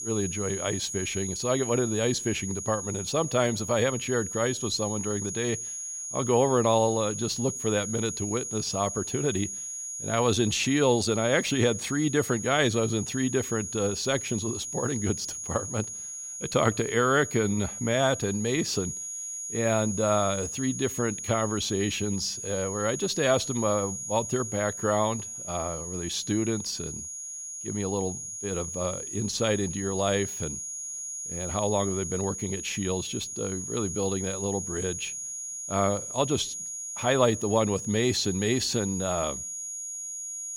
really enjoy ice fishing, so I get went into the ice fishing department. And sometimes, if I haven't shared Christ with someone during the day, I'll go over and I'll uh, just look for that minute to witness opportunity. And I was in Shields, and I actually had three different guys. I was in three different uh, sections of the sporting goods department. I talked to Eric and Matt and Mason. And uh, three different conversations uh, where I just asked them uh, about their background. Uh, were they students, and give me a little bit of uh, insight into your life, and and how long have they been working at Shields? Just uh, really building that little bridge. Uh, I'll just highlight the one with Mason. Mason